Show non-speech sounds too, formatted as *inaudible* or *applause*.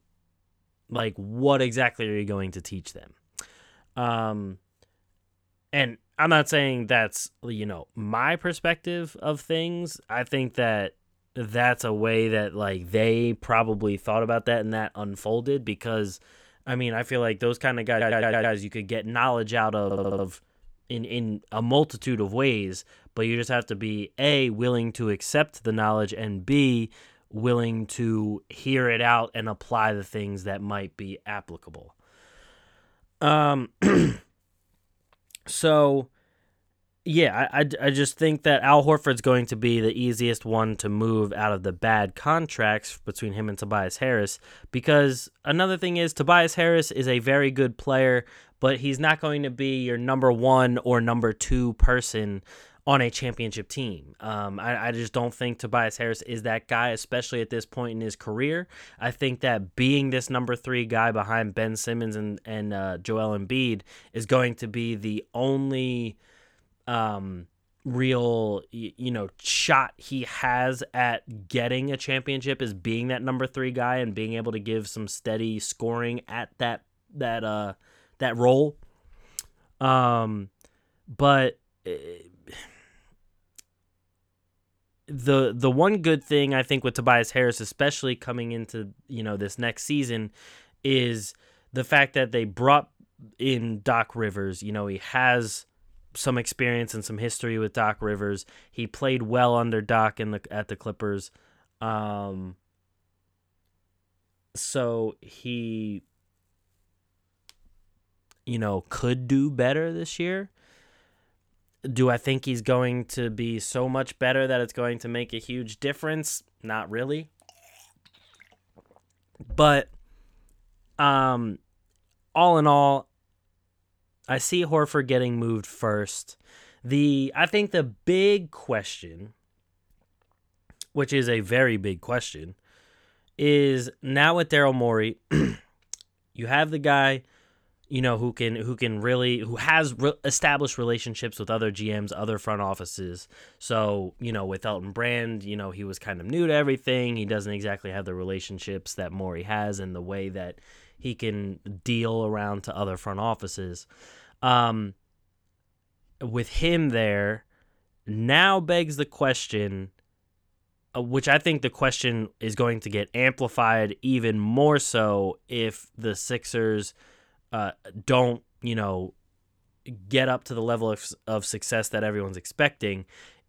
like what exactly are you going to teach them um and I'm not saying that's you know my perspective of things. I think that that's a way that like they probably thought about that and that unfolded because, I mean, I feel like those kind of guys you could get knowledge out of in in a multitude of ways, but you just have to be a willing to accept the knowledge and b willing to hear it out and apply the things that might be applicable. Um, *clears throat* so. Yeah, I, I just think that Al Horford's going to be the easiest one to move out of the bad contracts between him and Tobias Harris. Because another thing is, Tobias Harris is a very good player, but he's not going to be your number one or number two person on a championship team. Um, I, I just don't think Tobias Harris is that guy, especially at this point in his career. I think that being this number three guy behind Ben Simmons and, and uh, Joel Embiid is going to be the only um real you, you know shot he has at getting a championship is being that number 3 guy and being able to give some steady scoring at that that uh that role um but uh, the the one good thing i think with Tobias Harris especially coming into you know this next season is the fact that they brought in Doc Rivers you know he has some experience and some history with Doc Rivers. He played well under Doc in the, at the Clippers, um, so he, you know, could do better this year. Do I think he's going to be so much better that it's going to make a huge difference? Not really, but, um, all in all. I see Horford getting moved first. The I think the big question, which is a very big question, is now with Daryl Morey. *clears throat* you have the guy, you know, who can who can really who has re- established relationships with other GMs, other front offices. So you know, with Elton Brand, you know, he was kind of new to everything. He doesn't exactly have the relationships that Morey has, and the way that. He can deal around to other front offices. Um, with him there, now begs the question, which I think the question is going to get amplified even more so if the Sixers uh, don't, you know, get up to the level of, of success that everyone's expecting.